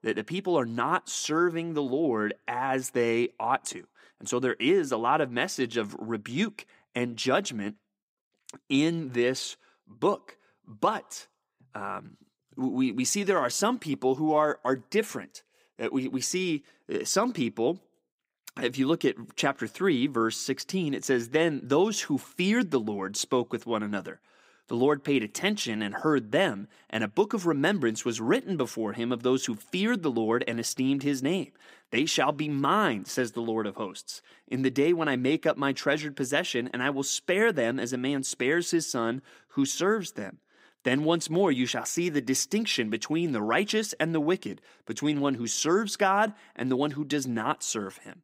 that the people are not serving the Lord as they ought to. And so there is a lot of message of rebuke and judgment in this book. But um we, we see there are some people who are, are different. We, we see some people, if you look at chapter 3, verse 16, it says, Then those who feared the Lord spoke with one another. The Lord paid attention and heard them, and a book of remembrance was written before him of those who feared the Lord and esteemed his name. They shall be mine, says the Lord of hosts, in the day when I make up my treasured possession, and I will spare them as a man spares his son who serves them. Then once more you shall see the distinction between the righteous and the wicked, between one who serves God and the one who does not serve him.